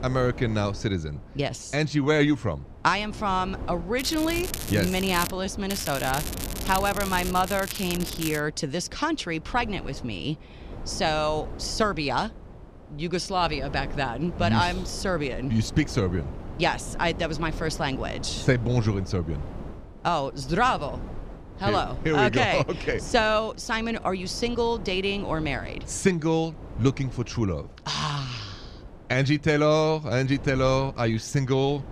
American now citizen. Yes. Angie, where are you from? I am from originally yes. Minneapolis, Minnesota. However, my mother came here to this country pregnant with me. So, Serbia, Yugoslavia back then, but you I'm Serbian. You speak Serbian? Yes. I, that was my first language. Say bonjour in Serbian. Oh, Zdravo. Hello. Yeah, here we okay. Go. Okay. So, Simon, are you single, dating, or married? Single, looking for true love. Ah. Angie Taylor, Angie Taylor, are you single